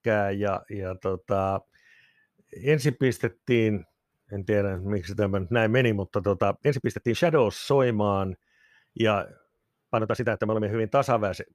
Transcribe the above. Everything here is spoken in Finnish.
ja, ja tota, ensin pistettiin, en tiedä miksi tämä nyt näin meni, mutta tota, ensin pistettiin Shadows soimaan, ja painotaan sitä, että me olemme hyvin